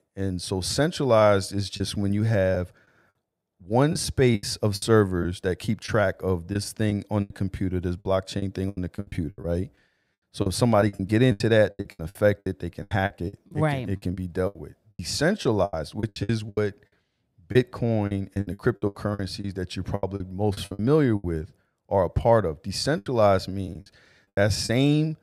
And so, centralized is just when you have one space of servers that keep track of this thing on the computer, this blockchain thing on the computer, right? So, if somebody can get into that, they can affect it, they can hack it, right. it, can, it can be dealt with. Decentralized, which is what Bitcoin and the cryptocurrencies that you're probably most familiar with are a part of. Decentralized means that same